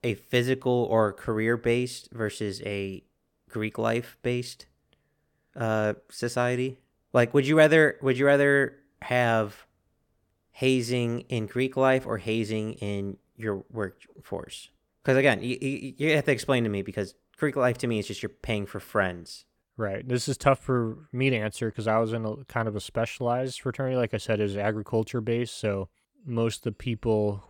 physical or career based versus a Greek life based uh society like would you rather would you rather have hazing in Greek life or hazing in your workforce because again you, you, you have to explain to me because Greek life to me is just you're paying for friends right this is tough for me to answer because I was in a kind of a specialized fraternity like I said is agriculture based so most of the people